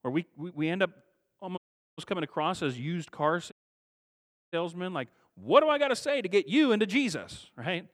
or we, we end up almost coming across as used car salesmen, like what do I gotta say to get you into Jesus? Right?